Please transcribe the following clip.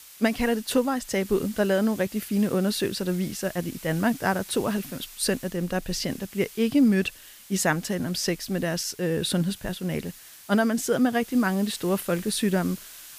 Man kalder det tovejstabuet. Der er lavet nogle rigtig fine undersøgelser, der viser, at i Danmark, der er der 92 procent af dem, der er patienter, bliver ikke mødt i samtalen om sex med deres øh, sundhedspersonale. Og når man sidder med rigtig mange af de store folkesygdomme,